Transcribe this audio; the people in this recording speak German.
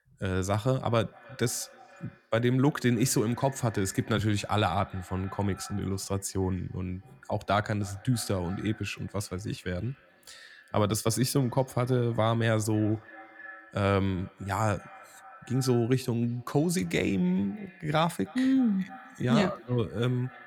Sache, aber das bei dem Look, den ich so im Kopf hatte, es gibt natürlich alle Arten von Comics und Illustrationen und auch da kann es düster und episch und was weiß ich werden. Aber das, was ich so im Kopf hatte, war mehr so, ähm, ja, ging so Richtung Cozy Game Grafik. Mhm. Ja, ja. Also, ähm,